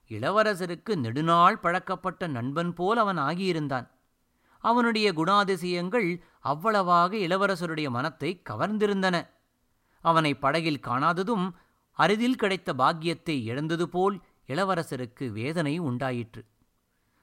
இளவரசருக்கு நெடுநாள் பழக்கப்பட்ட நண்பன் போல் அவன் ஆகியிருந்தான் அவனுடைய குணாதிசயங்கள் அவ்வளவாக இளவரசருடைய மனத்தை கவர்ந்திருந்தன அவனை படகில் காணாததும் அரிதில் கிடைத்த பாக்கியத்தை எழுந்தது போல் இளவரசருக்கு வேதனை உண்டாயிற்று